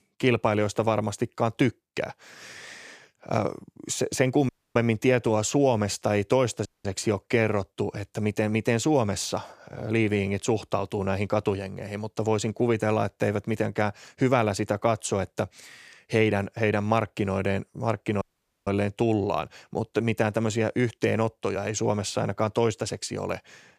kilpailijoista varmastikaan tykkää. Sen kummemmin tietoa Suomesta ei toistaiseksi ole kerrottu, että miten, miten Suomessa liivijengit suhtautuu näihin katujengeihin, mutta voisin kuvitella, että eivät mitenkään hyvällä sitä katso, että heidän, heidän markkinoiden, markkinoilleen tullaan, mutta mitään tämmöisiä yhteenottoja ei Suomessa ainakaan toistaiseksi ole